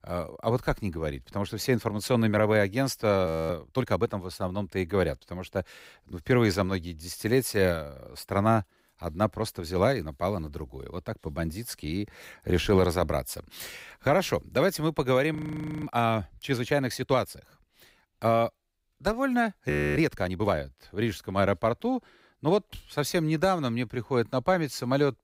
а вот как не говорить, потому что все информационные мировые агентства только об этом в основном-то и говорят, потому что ну, впервые за многие десятилетия страна Одна просто взяла и напала на другую. Вот так по-бандитски и решила разобраться. Хорошо, давайте мы поговорим о чрезвычайных ситуациях. Довольно редко они бывают в Рижском аэропорту. Но вот совсем недавно мне приходит на память, самолет